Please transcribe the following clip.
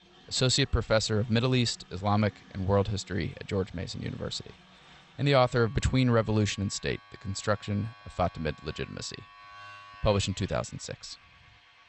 Associate Professor of Middle East, Islamic, and World History at George Mason University, and the author of Between Revolution and State The Construction of Fatimid Legitimacy, published in 2006.